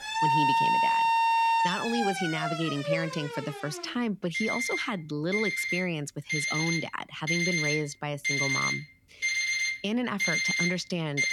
when he became a dad. Not only was he navigating parenting for the first time, but he also had little experience with his own dad, having been raised by a single mom. In an effort to understand